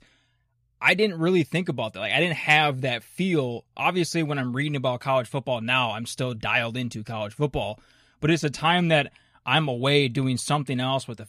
I didn't really think about that. Like, I didn't have that feel. Obviously, when I'm reading about college football now, I'm still dialed into college football, but it's a time that i'm away doing something else with the